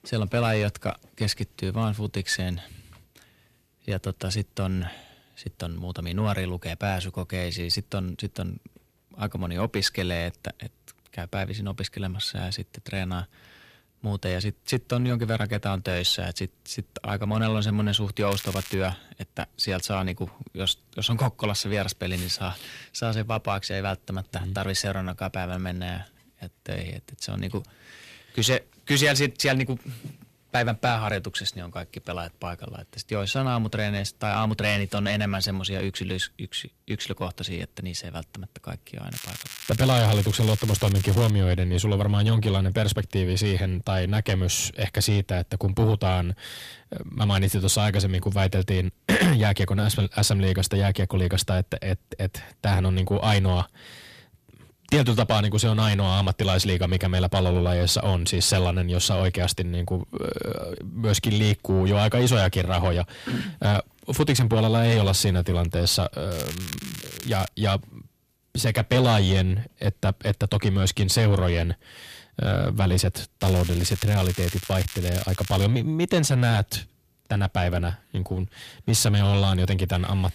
siellä on pelaajia, jotka keskittyy vain futikseen ja tota, sitten on, sit on, muutamia nuoria lukee pääsykokeisiin. Sit sitten on, aika moni opiskelee, että, että, käy päivisin opiskelemassa ja sitten treenaa muuten. Sitten sit on jonkin verran ketään töissä. Sitten sit aika monella on semmoinen suht joustava työ, että sieltä saa, niinku, jos, jos, on Kokkolassa vieraspeli, niin saa, saa sen vapaaksi. Ei välttämättä tarvitse seurannakaan päivän mennä ja, ja et, et se on niinku, kyse, kyse siellä, siellä niinku päivän pääharjoituksessa niin on kaikki pelaajat paikalla. Että joissain aamutreeneissä tai aamutreenit on enemmän semmoisia yksilökohtaisia, että niissä ei välttämättä kaikki ole aina paikalla. Pelaajan hallituksen luottamustoimenkin huomioiden, niin sulla on varmaan jonkinlainen perspektiivi siihen tai näkemys ehkä siitä, että kun puhutaan, mä mainitsin tuossa aikaisemmin, kun väiteltiin jääkiekon SM, SM-liigasta, jääkiekkoliigasta, että et, et, tämähän on niin ainoa Tietyllä tapaa niin kuin se on ainoa ammattilaisliiga, mikä meillä palvelulajeissa on. Siis sellainen, jossa oikeasti niin kuin, myöskin liikkuu jo aika isojakin rahoja. Mm-hmm. Uh, futiksen puolella ei olla siinä tilanteessa. Uh, ja, ja sekä pelaajien että, että toki myöskin seurojen uh, väliset taloudelliset realiteetit vaihtelee aika paljon. M- miten sä näet tänä päivänä, niin kuin, missä me ollaan jotenkin tämän